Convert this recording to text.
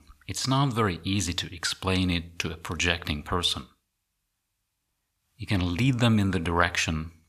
it's not very easy to explain it to a projecting person. You can lead them in the direction